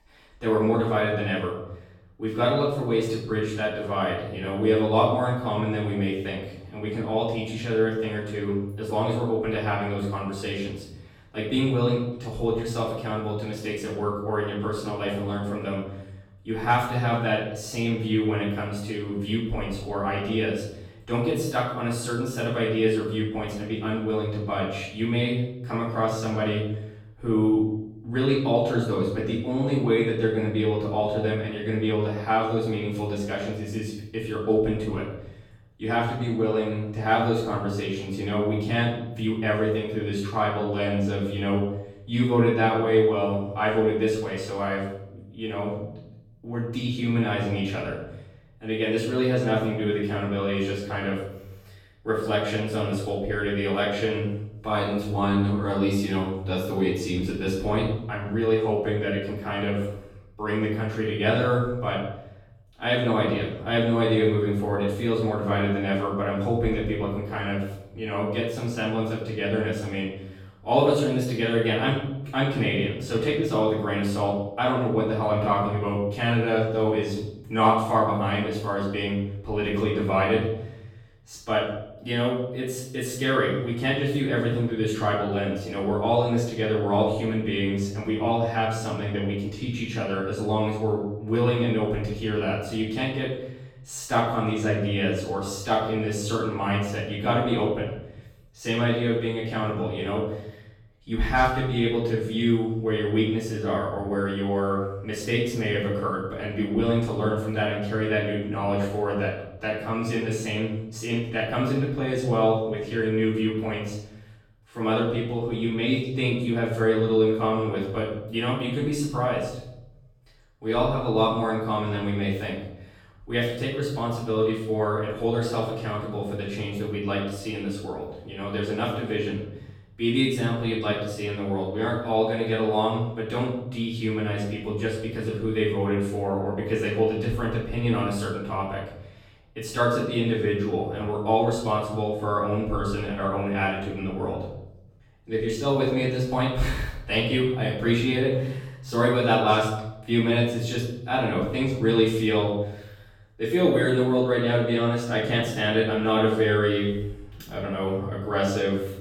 that we're more divided than ever. We've got to look for ways to bridge that divide. You know, we have a lot more in common than we may think, and we can all teach each other a thing or two as long as we're open to having those conversations. Like being willing to hold yourself accountable to mistakes at work or in your personal life and learn from them. You have to have that same view when it comes to viewpoints or ideas. Don't get stuck on a certain set of ideas or viewpoints and be unwilling to budge. You may come across somebody who really alters those, but the only way that they're going to be able to alter them and you're going to be able to have those meaningful discussions is if you're open to it. You have to be willing to have those conversations, you know, we can't view everything through this tribal lens of, you know, you voted that way, well, I voted this way, so I've, you know, we're dehumanizing each other. And again, this really has nothing to do with accountability. It's just kind of reflections on this whole period of the election. Biden's won, or at least, you know, that's the way it seems at this point. I'm really hoping that it can kind of bring the country together, but I have no idea. I have no idea moving forward. It feels more divided than ever, but I'm hoping that people can kind of, you know, get some semblance of togetherness. I mean, all of us are in this together. Again, I'm I'm Canadian, so take this all with a grain of salt. I don't know what the hell I'm talking about. Canada, though, is not far behind as far as being politically divided but you know it's it's scary we can't just view everything through this tribal lens you know we're all in this together we're all human beings and we all have something that we can teach each other as long as we're willing and open to hear that so you can't get stuck on these ideas or stuck in this certain mindset you got to be open same idea of being accountable you know you have to be able to view where your weaknesses are, or where your mistakes may have occurred, and be willing to learn from that and carry that new knowledge forward. that That comes in the same that comes into play as well with hearing new viewpoints from other people who you may think you have very little in common with, but you know you can be surprised. We all have a lot more in common than we may think. We have to take responsibility for and hold ourselves accountable for the change that we'd like to see in this world. You know, there's enough division. Be the example you'd like to see in the world. We aren't all going to get along, but don't dehumanize people just because of who they voted for or because they hold a different opinion on a certain topic. It starts at the individual, and we're all responsible for our own person and our own attitude in the world. And if you're still with me at this point, thank you. I appreciate it. Sorry about that last few minutes. It's just, I don't know, things really feel they feel weird in the world right now to be honest. I can't stand it. I'm not a very I don't know, aggressive